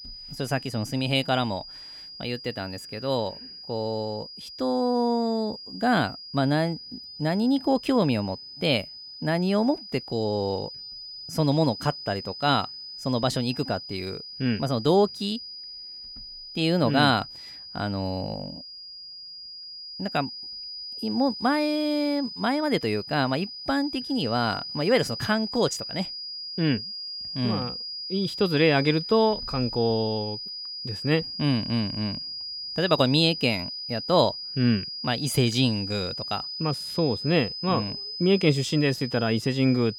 それさっき澄平からも言ってたんですけどこう人がまあな何にこう興味を持って何をもってこうそのものを買ったりとかその場所に行くかっていう、うんまあ、その動機っていうのが、うん、あのー、なんかいも前前までというか、まあ、一般的には、まあ、いわゆるその観光地とかねうん、うん、まあ一つ例を挙げると観光ですね、うんうんうん、例えばこれ三重県やと、うん、まあ三重県出身ですっ言ったら伊勢神宮